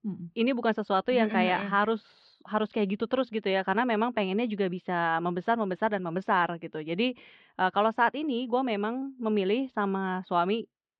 Ini bukan sesuatu yang kayak mm-hmm. harus harus kayak gitu terus, gitu ya. Karena memang pengennya juga bisa membesar, membesar dan membesar, gitu. Jadi kalau saat ini gue memang memilih sama suami,